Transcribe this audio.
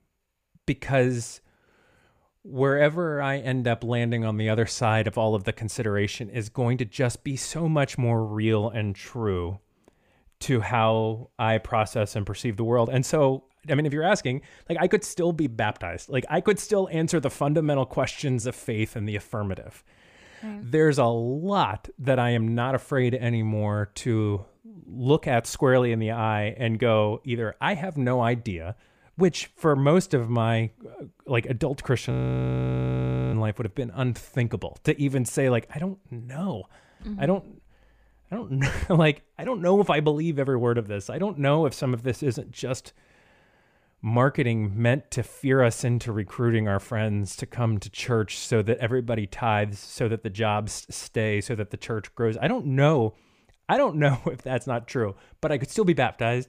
because wherever I end up landing on the other side of all of the consideration is going to just be so much more real and true to how I process and perceive the world. And so, I mean, if you're asking, like I could still be baptized, like I could still answer the fundamental questions of faith and the affirmative. Okay. There's a lot that I am not afraid anymore to look at squarely in the eye and go either I have no idea which for most of my like adult christian life would have been unthinkable to even say like I don't know mm-hmm. I don't I don't like I don't know if I believe every word of this I don't know if some of this isn't just marketing meant to fear us into recruiting our friends to come to church so that everybody tithes so that the jobs stay so that the church grows I don't know I don't know if that's not true, but I could still be